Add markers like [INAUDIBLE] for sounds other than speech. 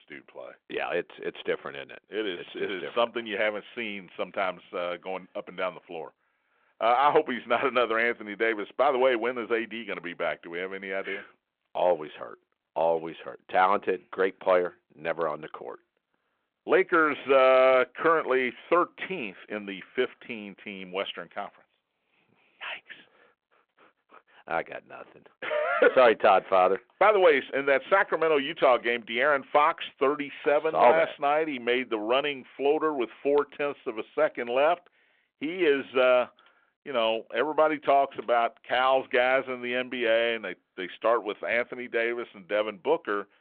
dude play. Yeah, it's it's different, isn't it? It is. It's it is different. something you haven't seen sometimes uh, going up and down the floor. Uh, I hope he's not another Anthony Davis. By the way, when is AD going to be back? Do we have any idea? Always hurt. Always hurt. Talented, great player. Never on the court. Lakers uh, currently 13th in the 15 team Western Conference. Yikes. I got nothing. Sorry, Todd Father. [LAUGHS] By the way, in that Sacramento Utah game, De'Aaron Fox, 37 last that. night. He made the running floater with four tenths of a second left. He is, uh, you know, everybody talks about Cal's guys in the NBA, and they, they start with Anthony Davis and Devin Booker,